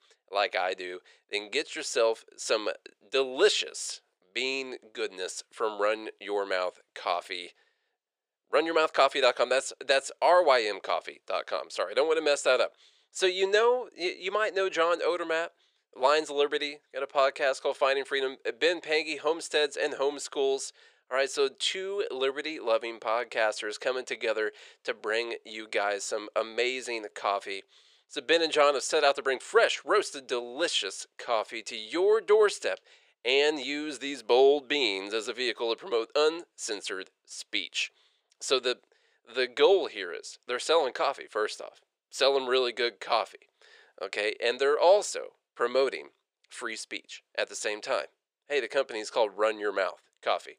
like I do, then get yourself some delicious bean goodness from Run Your Mouth Coffee. Runyourmouthcoffee.com. That's, that's R Y M coffee.com. Sorry, I don't want to mess that up. So, you know, you might know John Odermat, Lines of Liberty, got a podcast called Finding Freedom, Ben Pangy, Homesteads and Homeschools. All right, so two liberty loving podcasters coming together to bring you guys some amazing coffee. So, Ben and John have set out to bring fresh, roasted, delicious coffee to your doorstep and use these bold beans as a vehicle to promote uncensored speech so the, the goal here is they're selling coffee first off selling really good coffee okay and they're also promoting free speech at the same time hey the company is called run your mouth coffee